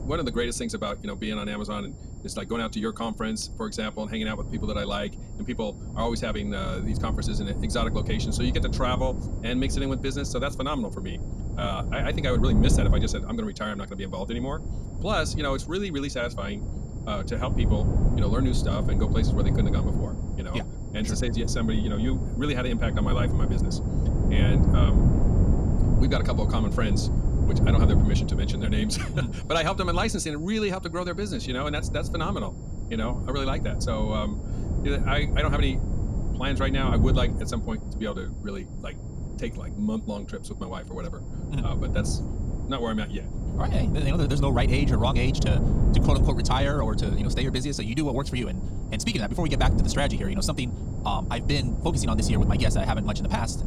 One of the greatest things about, you know, being on Amazon and it's like going out to your conference, for example, and hanging out with people that I like. And people are always having uh, these conferences in an exotic locations. So you get to travel and mix it in with business. So that's phenomenal for me. Mm-hmm. Uh, I, I think I would really miss that if I just said, I'm going to retire, I'm not going to be involved anymore. Plus, you know, it's really, really satisfying. Uh, to help people, you know, learn new stuff and go places where they couldn't have gone before, you know, yeah, and sure. to say, to somebody, you know, you really had an impact on my life and my business." And um, we've got a couple of common friends, which I don't have their permission to mention their names, mm-hmm. but I helped them in licensing and really helped to grow their business, you know, and that's that's phenomenal, you know. I really like that. So um, I I don't have any plans right now. I would like at some point to be able to really like take like month-long trips with my wife or whatever. Mm-hmm. Uh, but that's not where I'm at yet. All right. Hey. You know, there's no right age or wrong age to to quote unquote retire or to, you know, stay your busiest. So you do what works for you. And and speaking of that, before we get back into the strategy here, you know, something um I've been focusing on this year with my guests that I haven't much in the past,